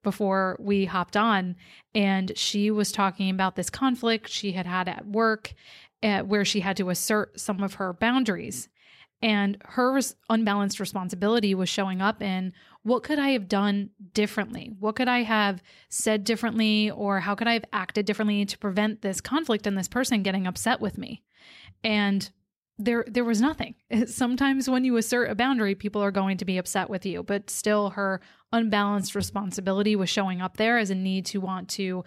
before we hopped on, and she was talking about this conflict she had had at work at where she had to assert some of her boundaries. And her unbalanced responsibility was showing up in what could I have done differently? What could I have said differently? Or how could I have acted differently to prevent this conflict and this person getting upset with me? And there, there was nothing. Sometimes when you assert a boundary, people are going to be upset with you. But still, her unbalanced responsibility was showing up there as a need to want to